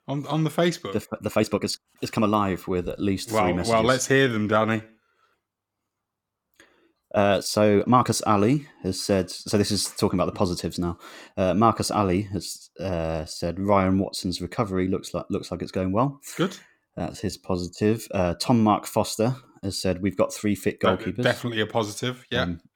On on the Facebook? The, the Facebook has, has come alive with at least well, three messages. Well, let's hear them, Danny. Uh, so, Marcus Ali has said... So, this is talking about the positives now. Uh, Marcus Ali has uh, said, Ryan Watson's recovery looks like, looks like it's going well. good that's his positive uh, tom mark foster has said we've got three fit goalkeepers definitely a positive yeah um,